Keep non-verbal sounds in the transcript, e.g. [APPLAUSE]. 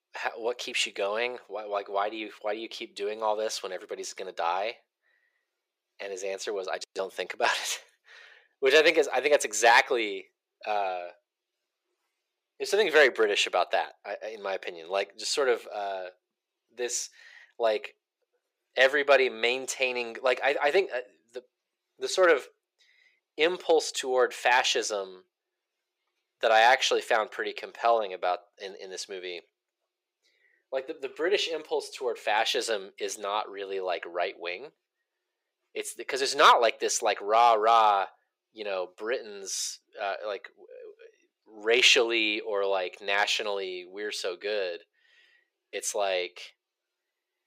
how, what keeps you going why, like why do you why do you keep doing all this when everybody's gonna die and his answer was i just don't think about it [LAUGHS] which i think is i think that's exactly uh, there's something very british about that I, in my opinion like just sort of uh this like Everybody maintaining, like, I, I think the the sort of impulse toward fascism that I actually found pretty compelling about in, in this movie. Like, the, the British impulse toward fascism is not really like right wing. It's because it's not like this, like, rah rah, you know, Britain's uh, like w- racially or like nationally, we're so good. It's like,